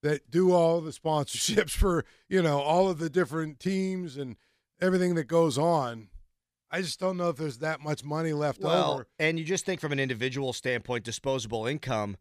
that do all the sponsorships for you know all of the different teams and everything that goes on. I just don't know if there's that much money left well, over. And you just think from an individual standpoint, disposable income.